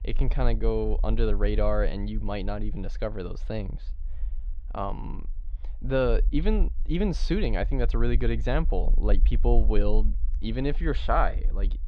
It can kind of go under the radar and you might not even discover those things. Um the even even suiting i think that's a really good example like people will even if you're shy like